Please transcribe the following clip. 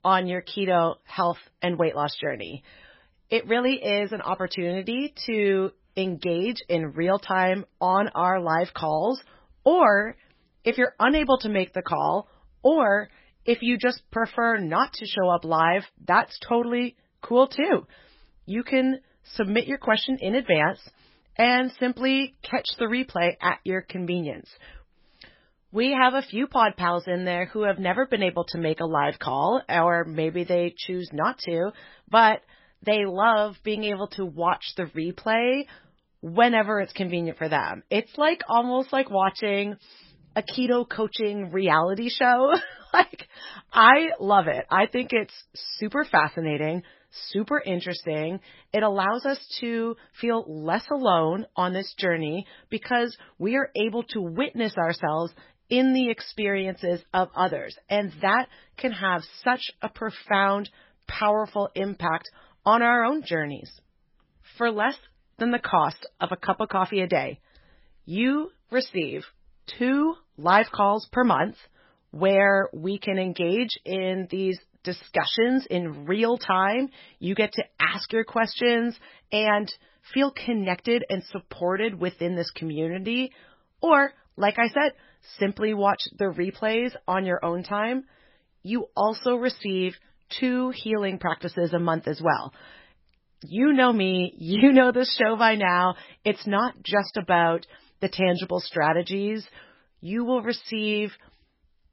on your keto health and weight loss journey it really is an opportunity to engage in real time on our live calls or if you're unable to make the call or if you just prefer not to show up live that's totally cool too you can submit your question in advance and simply catch the replay at your convenience we have a few pod pals in there who have never been able to make a live call or maybe they choose not to but they love being able to watch the replay whenever it's convenient for them. It's like almost like watching a keto coaching reality show. like, I love it. I think it's super fascinating, super interesting. It allows us to feel less alone on this journey because we are able to witness ourselves in the experiences of others. And that can have such a profound, powerful impact. On our own journeys. For less than the cost of a cup of coffee a day, you receive two live calls per month where we can engage in these discussions in real time. You get to ask your questions and feel connected and supported within this community. Or, like I said, simply watch the replays on your own time. You also receive Two healing practices a month as well. You know me, you know this show by now. It's not just about the tangible strategies. You will receive